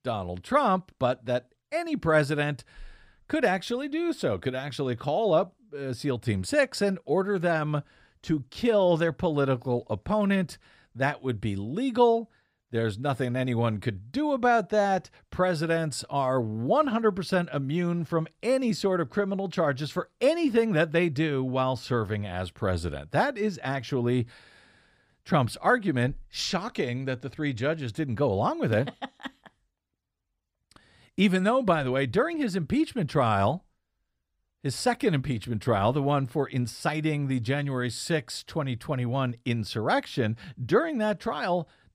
Donald Trump, but that any president could actually do so, could actually call up uh, SEAL Team 6 and order them to kill their political opponent. That would be legal. There's nothing anyone could do about that. Presidents are 100% immune from any sort of criminal charges for anything that they do while serving as president. That is actually Trump's argument. Shocking that the three judges didn't go along with it. Even though, by the way, during his impeachment trial, his second impeachment trial, the one for inciting the January 6, 2021 insurrection, during that trial,